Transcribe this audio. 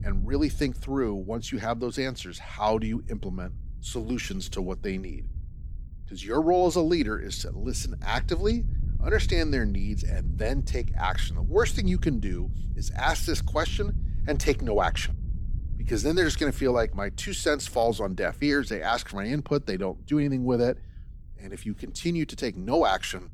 and really think through once you have those answers how do you implement solutions to what they need? Because your role as a leader is to listen actively, understand their needs, and then take action. The worst thing you can do is ask this question and take no action. Because then they're just gonna feel like my two cents falls on deaf ears. They ask for my input, they don't do anything with it. And if you continue to take no action,